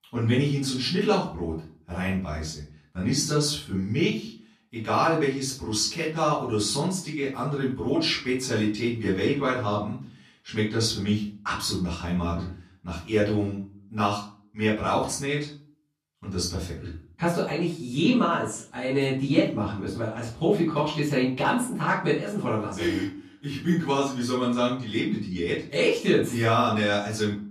Und wenn ich in so ein Schnittlauchbrot reinbeiße, dann ist das für mich, egal welches Bruschetta oder sonstige andere Brotspezialitäten wir weltweit haben, schmeckt das für mich absolut nach Heimat, mhm. nach Erdung, nach mehr braucht's nicht. Und das ist perfekt. Mhm. Hast du eigentlich jemals eine Diät machen müssen? Weil als Profikoch stehst du ja den ganzen Tag mit Essen vor der Nase. Rein. Ich bin quasi, wie soll man sagen, die lebende Diät. Echt jetzt? Ja, naja, also im,